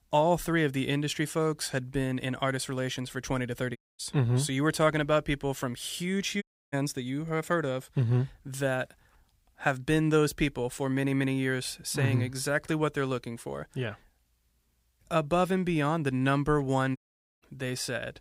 All three of the industry folks had been in artist relations for twenty to thirty years, mm-hmm. so you were talking about people from huge, huge brands that you have heard of mm-hmm. that have been those people for many, many years saying mm-hmm. exactly what they're looking for, yeah. Above and beyond the number one they said,